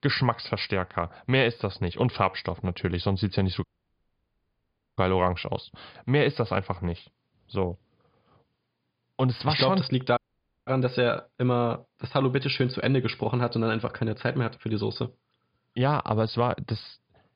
Geschmacksverstärker, mehr ist das nicht und Farbstoff natürlich, sonst sieht's ja nicht so geil orange aus. Mehr ist das einfach nicht. So. Und es war ich glaube, das liegt daran, dass er immer das Hallo bitte schön zu Ende gesprochen hat und dann einfach keine Zeit mehr hatte für die Soße. Ja, aber es war das